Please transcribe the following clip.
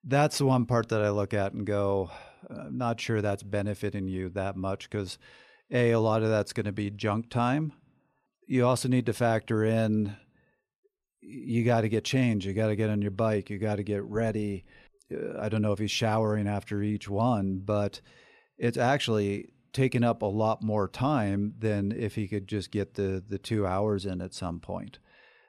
That's the one part that I look at and go I'm not sure that's benefiting you that much because a a lot of that's gonna be junk time you also need to factor in you got to get changed you got to get on your bike you got to get ready I don't know if he's showering after each one but it's actually taking up a lot more time than if he could just get the the two hours in at some point